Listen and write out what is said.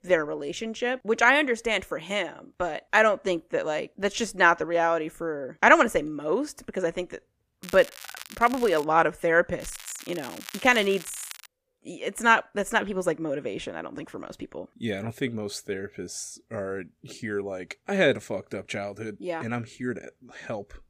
their relationship, which I understand for him, but I don't think that like that's just not the reality for I don't want to say most because I think that but probably a lot of therapists you know he kind of needs it's not that's not people's like motivation i don't think for most people yeah i don't think most therapists are here like i had a fucked up childhood yeah and i'm here to help